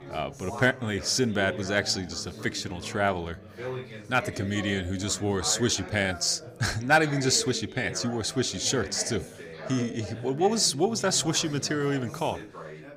but apparently, Sinbad was actually just a fictional traveler, not the comedian who just wore swishy pants. not even just swishy pants; He wore swishy shirts too. He, he, what was, what was that swishy material even called?